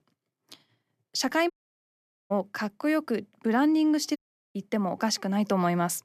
社会をかっこよくブランディングして言ってもおかしくないと思います